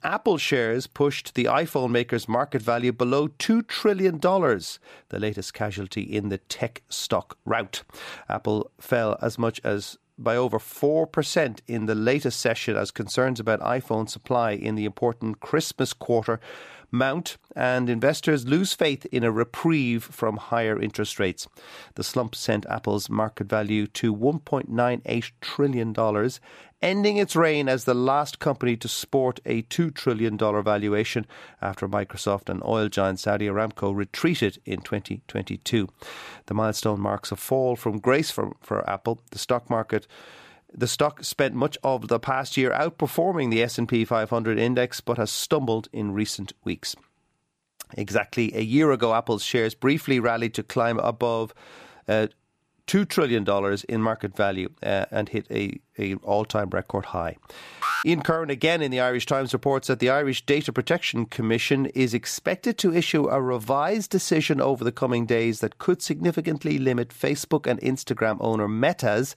Apple shares pushed the iPhone maker's market value below $2 trillion, the latest casualty in the tech stock route. Apple fell as much as. By over 4% in the latest session, as concerns about iPhone supply in the important Christmas quarter mount and investors lose faith in a reprieve from higher interest rates. The slump sent Apple's market value to $1.98 trillion. Ending its reign as the last company to sport a two trillion dollar valuation, after Microsoft and oil giant Saudi Aramco retreated in 2022, the milestone marks a fall from grace for, for Apple. The stock market, the stock spent much of the past year outperforming the S and P 500 index, but has stumbled in recent weeks. Exactly a year ago, Apple's shares briefly rallied to climb above. Uh, $2 trillion in market value uh, and hit an a all time record high. Ian Curran, again in the Irish Times, reports that the Irish Data Protection Commission is expected to issue a revised decision over the coming days that could significantly limit Facebook and Instagram owner Meta's